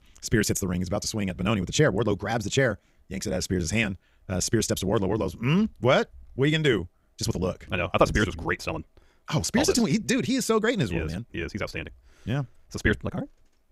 Spears hits the ring. He's about to swing at Bononi with the chair. Wardlow grabs the chair. Yanks it out of Spears' hand. Uh, Spears steps toward Wardlow's Low's, mm? what? What are you gonna do? Just with a look. I know. I thought it's, Spears was great selling. Oh, Spears all this. is doing. He, dude, he is so great in his role, man. He is. He's outstanding. Yeah. So Spears, like, all